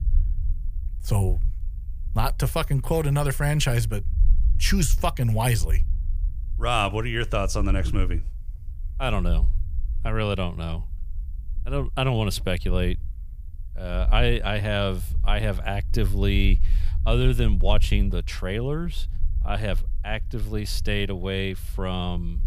so not to fucking quote another franchise but choose fucking wisely rob what are your thoughts on the next movie i don't know i really don't know i don't i don't want to speculate uh, i i have i have actively other than watching the trailers i have actively stayed away from